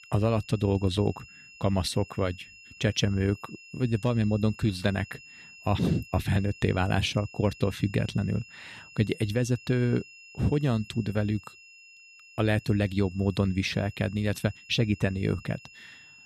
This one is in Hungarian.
az alatta dolgozók, kamaszok vagy csecsemők, vagy valamilyen módon küzdenek a, a felnőtté válással, kortól függetlenül. Egy, egy vezető hogyan tud velük a lehető legjobb módon viselkedni, illetve segíteni őket